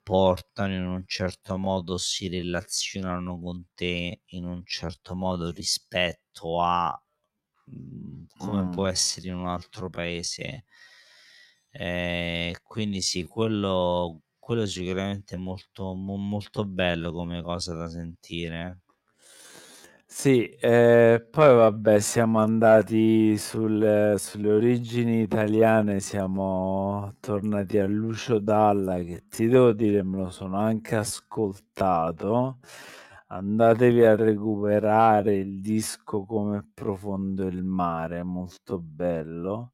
in un certo modo, si relazionano con te in un certo modo rispetto a mh, come mm. può essere in un altro paese. Eh, quindi sì, quello, quello è sicuramente è molto, molto bello come cosa da sentire. Sì, eh, poi vabbè siamo andati sul, sulle origini italiane, siamo tornati a Lucio Dalla che ti devo dire, me lo sono anche ascoltato, andatevi a recuperare il disco Come è Profondo il Mare, molto bello.